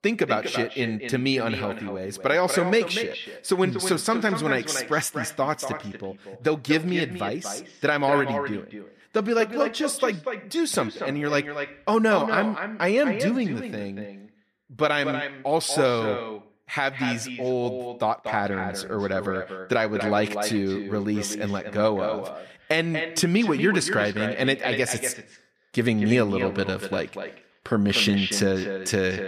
think about shit in to me unhealthy ways, but I also make shit. So when mm. so sometimes when I express these thoughts to people, they'll give me advice that I'm already doing. They'll be like, "Well, just like do something." And you're like, "Oh no, I'm I am doing the thing, but I'm also have these old thought patterns or whatever that I would like to release and let go of." And to me what you're describing and it I guess it's giving me a little bit of like permission to to